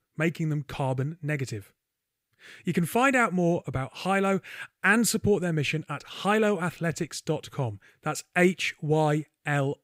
making them carbon negative. You can find out more about Hilo and support their mission at hiloathletics.com. That's